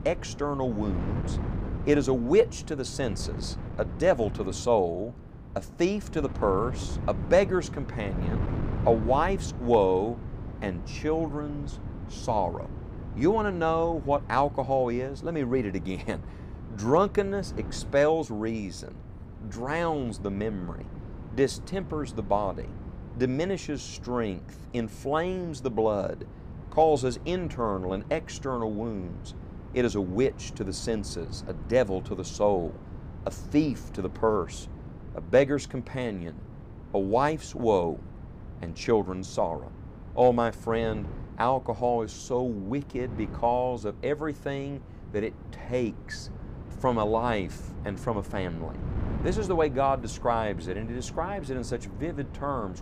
external wounds. It is a witch to the senses, a devil to the soul, a thief to the purse, a beggar's companion, a wife's woe, and children's sorrow. You want to know what alcohol is? Let me read it again Drunkenness expels reason, drowns the memory, distempers the body. Diminishes strength, inflames the blood, causes internal and external wounds. It is a witch to the senses, a devil to the soul, a thief to the purse, a beggar's companion, a wife's woe, and children's sorrow. Oh, my friend, alcohol is so wicked because of everything that it takes from a life and from a family. This is the way God describes it, and He describes it in such vivid terms.